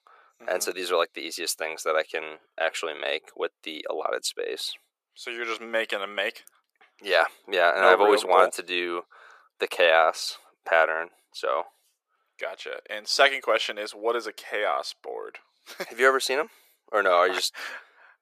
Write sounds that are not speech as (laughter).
Mm-hmm. And so these are like the easiest things that I can actually make with the allotted space. So you're just making a make? Yeah. Yeah. And no I've always wanted goal. to do the chaos pattern. So. Gotcha. And second question is what is a chaos board? (laughs) have you ever seen them? Or no? Are you just. (laughs)